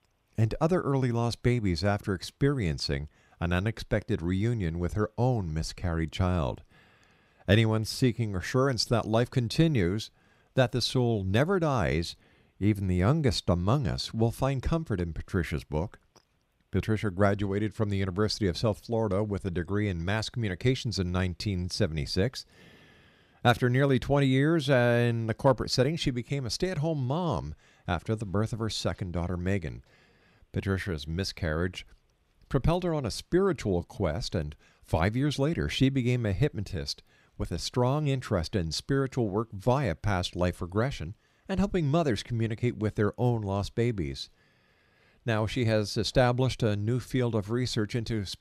and other early lost babies after experiencing an unexpected reunion with her own miscarried child anyone seeking assurance that life continues that the soul never dies even the youngest among us will find comfort in patricia's book patricia graduated from the university of south florida with a degree in mass communications in 1976 after nearly 20 years in the corporate setting she became a stay-at-home mom after the birth of her second daughter megan Patricia's miscarriage propelled her on a spiritual quest, and five years later she became a hypnotist with a strong interest in spiritual work via past life regression and helping mothers communicate with their own lost babies. Now she has established a new field of research into